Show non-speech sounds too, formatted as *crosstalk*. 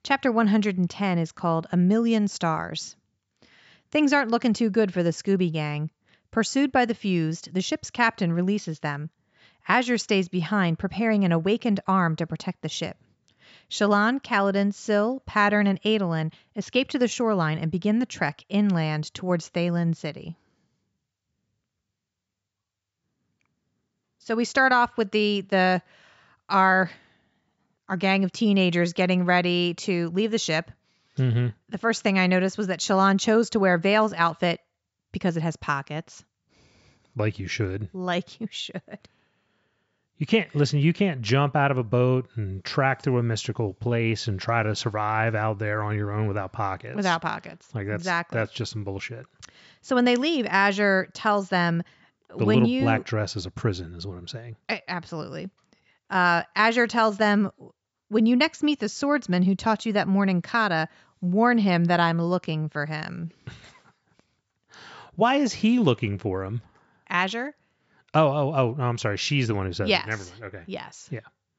Chapter one hundred and ten is called A Million Stars. Things aren't looking too good for the Scooby Gang. Pursued by the fused, the ship's captain releases them. Azure stays behind, preparing an awakened arm to protect the ship. Shallan, Kaladin, Sill, Pattern, and adelin escape to the shoreline and begin the trek inland towards Thalen City. So we start off with the, the our, our gang of teenagers getting ready to leave the ship. Mm-hmm. The first thing I noticed was that Shalon chose to wear Vale's outfit because it has pockets. Like you should. Like you should. You can't listen, you can't jump out of a boat and track through a mystical place and try to survive out there on your own without pockets. Without pockets. Like that's, exactly. that's just some bullshit. So when they leave, Azure tells them. The when little you... black dress is a prison, is what I'm saying. I, absolutely uh Azure tells them, "When you next meet the swordsman who taught you that morning kata, warn him that I'm looking for him." *laughs* Why is he looking for him? Azure. Oh, oh, oh! No, I'm sorry. She's the one who said yes. it. Yes. Okay. Yes. Yeah.